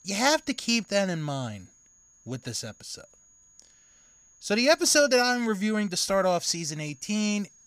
you have to keep that in mind with this episode. So, the episode that I'm reviewing to start off season 18